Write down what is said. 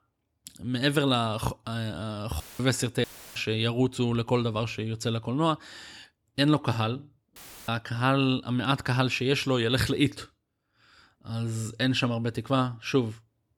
מעבר לחובבי לח... סרטי שירוצו לכל דבר שיוצא לקולנוע, אין לו קהל, והקהל, המעט קהל שיש לו ילך לאיט. אז אין שם הרבה תקווה, שוב,